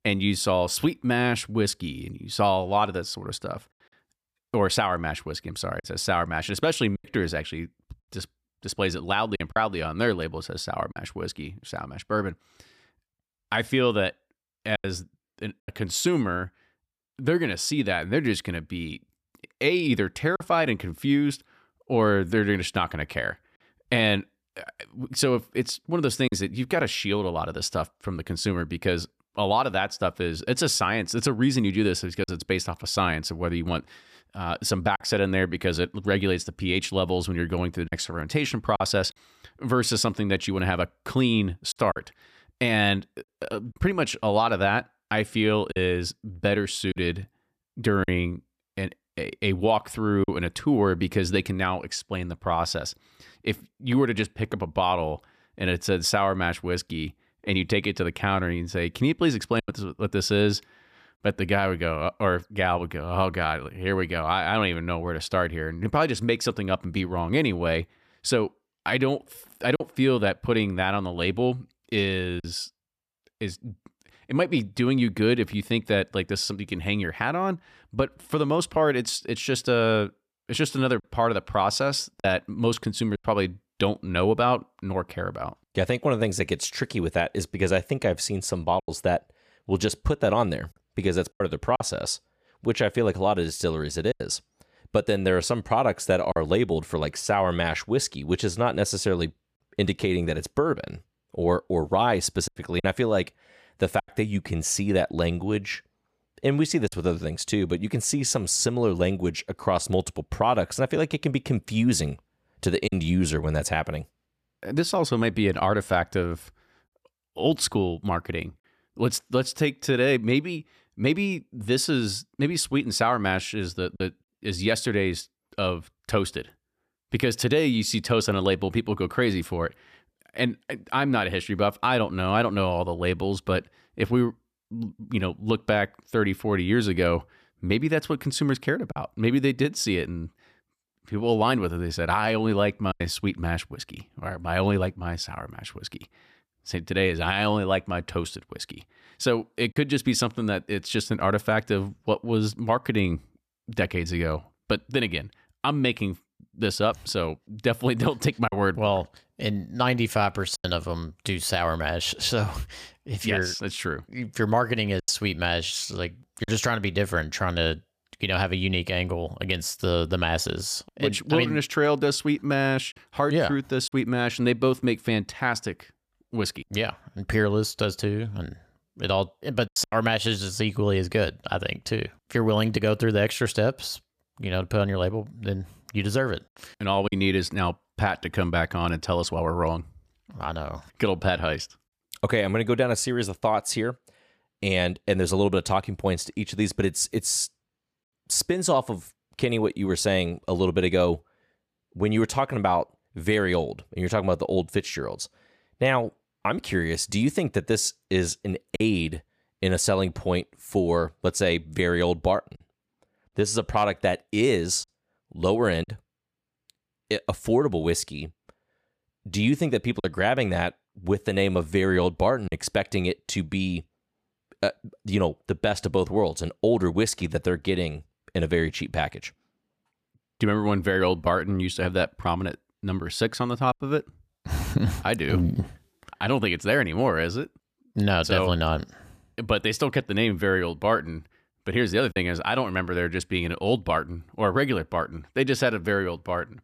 And you saw sweet mash whiskey, and you saw a lot of that sort of stuff, or sour mash whiskey. I'm sorry, it says sour mash, and especially Michter's actually dis- displays it loudly and proudly on their label. It says sour mash whiskey, sour mash bourbon. I feel that as an, a consumer, they're going to see that, and they're just going to be a either terrified and confused, or they're just not going to care. And so if it's one of those things that you've got to shield a lot of this stuff from the consumer because a lot of that stuff is it's a science it's a reason you do this is because it's based off of science of whether you want uh, some back set in there because it regulates the ph levels when you're going through the next fermentation process versus something that you want to have a clean start and uh, pretty much a lot of that i feel is better suited during an, a, a walkthrough and a tour because they can now explain the process if you were to just pick up a bottle and it's said sour mash whiskey and you take it to the counter and you can say, "Can you please explain what this, what this is?" But the guy would go, or gal would go, "Oh God, here we go. I, I don't even know where to start here." And you probably just make something up and be wrong anyway. So I don't, I don't feel that putting that on the label is is. It might be doing you good if you think that like this is something you can hang your hat on. But for the most part, it's it's just a it's just another part of the process that most consumers probably don't know about nor care about. Yeah, I think one of the things that gets tricky with that is because I think I've seen some bottles that will just put that on there because that's part of the process, which I feel like a lot of distilleries it is. But then there are some products that are labeled for like sour mash whiskey, which is not necessarily indicating that it's bourbon or or rye specifically. And I feel like the fact that you can see that language, and we see this with other things too, but you can see some similar language across multiple products. And I feel like it can be confusing to the end user when that's happening. And this also might be an artifact of old school marketing. Let's let's take today, maybe maybe this is maybe sweet and sour mash is the the is yesterday's of toasted. Because today you see toast on a label, people go crazy for it. And I'm not a history buff. I don't know. I don't know all the labels, but if we you know, look back 30, 40 years ago, maybe that's what consumers cared about. Maybe they did see it and people aligned with it they said i only like my sweet mash whiskey or i only like my sour mash whiskey Say so today is i only like my toasted whiskey so it could just be something that it's just an artifact of what was marketing decades ago but then again i'm making this up so definitely don't take my word well and 95% of them do sour mash so if yes you're, that's true if your marketing is sweet mash like you're just trying to be different trying to you know, have a unique angle against the, the masses. Which and, Wilderness mean, Trail does sweet mash, Hard Truth yeah. does sweet mash, and they both make fantastic whiskey. Yeah, and Peerless does too, and it all. But sour mash is just equally as good, I think, too. If you're willing to go through the extra steps, you know, to put on your label, then you deserve it. And all we need is now Pat to come back on and tell us why we're wrong. I know, good old Pat Heist. Okay, I'm going to go down a series of thoughts here, and and there's a little bit of talking points to each of these, but it's it's. Spins off of Kenny, what you were saying a little bit ago when you were talking about very old and you're talking about the old Fitzgeralds. Now, I'm curious do you think that this is an aid in a selling point for, let's say, very old Barton? This is a product that is lower end, affordable whiskey. Do you think that people are grabbing that with the name of very old Barton, expecting it to be, uh, you know, the best of both worlds, an older whiskey that they're getting? In a very cheap package. Do you remember when Very Old Barton used to have that prominent number six on the top of it? I do. I don't think it's there anymore, is it? No, so, definitely not. But they still kept the name Very Old Barton. But here's the other thing: is I don't remember there just being an Old Barton or a regular Barton. They just had a Very Old Barton.